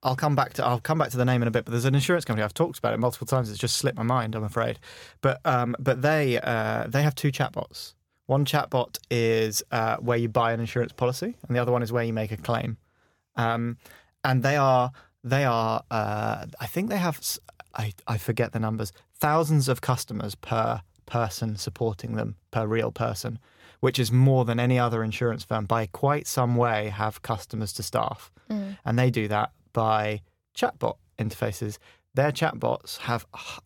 I'll come back to, I'll come back to the name in a bit. But there's an insurance company I've talked about it multiple times. It's just slipped my mind, I'm afraid. But, um, but they, uh, they have two chatbots. One chatbot is uh, where you buy an insurance policy, and the other one is where you make a claim. Um, and they are, they are. Uh, I think they have, I, I forget the numbers. Thousands of customers per person supporting them per real person which is more than any other insurance firm by quite some way have customers to staff mm. and they do that by chatbot interfaces their chatbots have